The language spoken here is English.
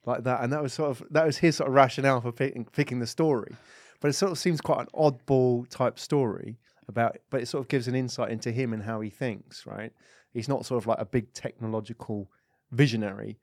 like that." And that was sort of that was his sort of rationale for pick, picking the story. But it sort of seems quite an oddball type story about. But it sort of gives an insight into him and how he thinks. Right? He's not sort of like a big technological visionary.